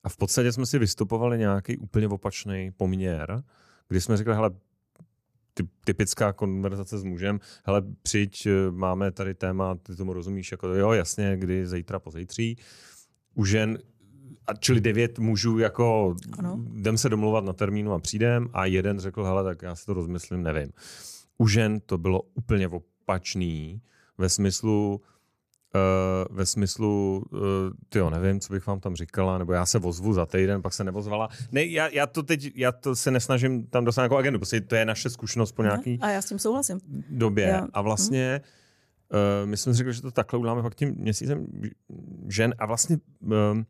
a v podstatě jsme si vystupovali nějaký úplně opačný poměr, kdy jsme řekli, hele. Typická konverzace s mužem, hele, přijď, máme tady téma, ty tomu rozumíš, jako jo, jasně, kdy, zítra, pozejtří. U žen, čili devět mužů, jako ano. jdem se domluvat na termínu a přijdem, a jeden řekl, hele, tak já si to rozmyslím, nevím. U žen to bylo úplně opačný ve smyslu, Uh, ve smyslu, uh, ty jo, nevím, co bych vám tam říkala, nebo já se vozvu za týden, pak se nevozvala. Ne, já, já to teď, já to se nesnažím tam dostat nějakou agendu, protože to je naše zkušenost po nějaký. Ne, a já s tím souhlasím. Době. Já, a vlastně, hm. uh, my jsme řekli, že to takhle uděláme fakt tím měsícem žen, a vlastně um,